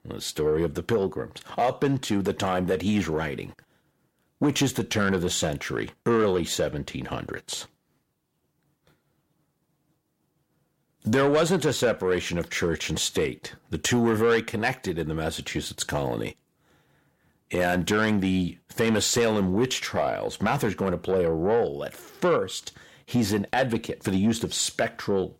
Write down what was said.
the story of the pilgrims, up into the time that he's writing, which is the turn of the century, early seventeen hundreds. There wasn't a separation of church and state. The two were very connected in the Massachusetts colony. And during the famous Salem witch trials, Mather's going to play a role. At first, he's an advocate for the use of spectral